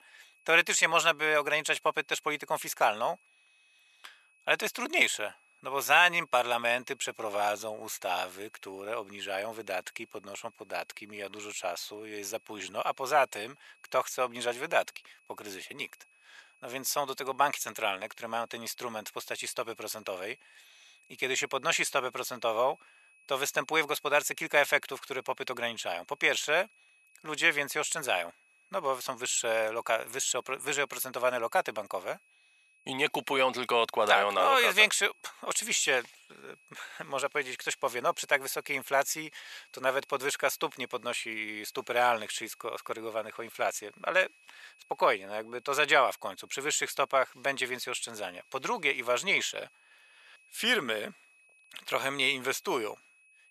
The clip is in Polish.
Teoretycznie można by ograniczać popyt też polityką fiskalną, ale to jest trudniejsze. No, bo zanim parlamenty przeprowadzą ustawy, które obniżają wydatki, podnoszą podatki, mija dużo czasu, jest za późno, a poza tym, kto chce obniżać wydatki po kryzysie, nikt. No więc są do tego banki centralne, które mają ten instrument w postaci stopy procentowej, i kiedy się podnosi stopę procentową, to występuje w gospodarce kilka efektów, które popyt ograniczają. Po pierwsze, ludzie więcej oszczędzają, no bo są wyższe, wyższe wyżej oprocentowane lokaty bankowe. I nie kupują, tylko odkładają tak, no na okraca. Jest większy, Oczywiście, można powiedzieć, ktoś powie, no przy tak wysokiej inflacji, to nawet podwyżka stóp nie podnosi stóp realnych, czyli skorygowanych o inflację. Ale spokojnie, no jakby to zadziała w końcu. Przy wyższych stopach będzie więcej oszczędzania. Po drugie i ważniejsze, firmy trochę mniej inwestują.